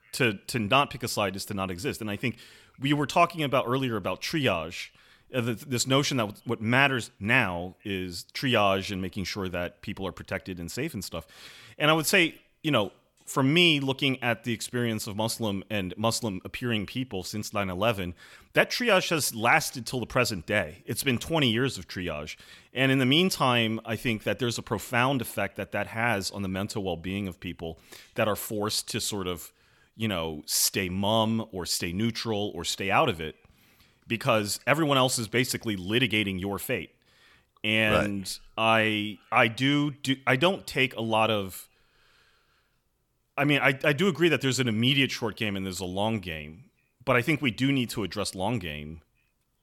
to to not pick a side is to not exist. And I think we were talking about earlier about triage, uh, the, this notion that what matters now is triage and making sure that people are protected and safe and stuff. And I would say, you know for me looking at the experience of muslim and muslim appearing people since 9-11 that triage has lasted till the present day it's been 20 years of triage and in the meantime i think that there's a profound effect that that has on the mental well-being of people that are forced to sort of you know stay mum or stay neutral or stay out of it because everyone else is basically litigating your fate and right. i i do do i don't take a lot of I mean, I, I do agree that there's an immediate short game and there's a long game, but I think we do need to address long game.